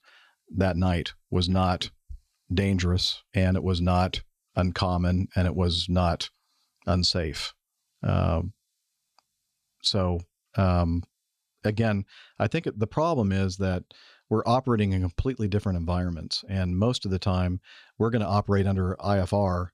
that night was not dangerous and it was not uncommon and it was not unsafe. Um, so, um, Again, I think the problem is that we're operating in completely different environments, and most of the time we're going to operate under IFR